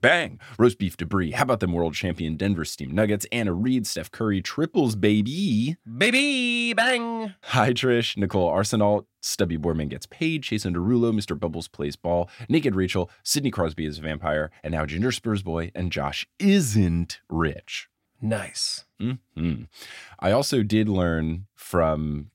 bang. Roast Beef Debris. How about the world champion Denver Steam Nuggets? Anna Reed, Steph Curry, triples, baby. Baby, bang. Hi, Trish. Nicole Arsenal. Stubby Boorman gets paid. Chase Underulo, Mr. Bubbles plays ball. Naked Rachel. Sidney Crosby is a vampire. And now Ginger Spurs Boy and Josh isn't rich nice mm. Mm. i also did learn from